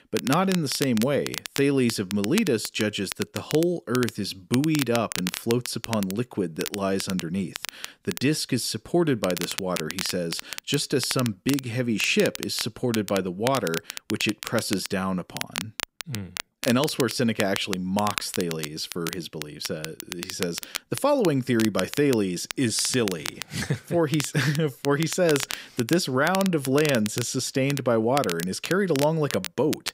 but not in the same way Thales of Miletus judges that the whole earth is buoyed up and floats upon liquid that lies underneath the disc is supported by this water he says just as some big heavy ship is supported by the water which it presses down upon mm. And elsewhere, Seneca actually mocks Thales for his beliefs. Uh, he says the following theory by Thales is silly, for he for he says that this round of lands is sustained by water and is carried along like a boat.